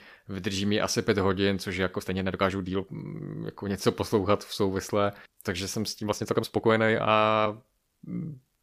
vydrží mi asi 5 hodin, což jako stejně nedokážu díl jako něco poslouchat v souvisle, takže jsem s tím vlastně celkem spokojený a